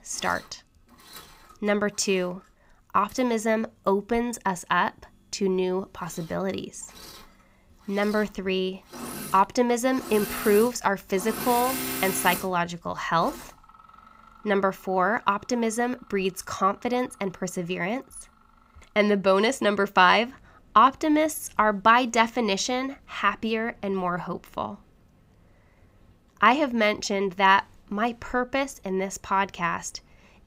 start. Number two, optimism opens us up to new possibilities. Number three, optimism improves our physical and psychological health. Number four, optimism breeds confidence and perseverance. And the bonus number five, optimists are by definition happier and more hopeful. I have mentioned that. My purpose in this podcast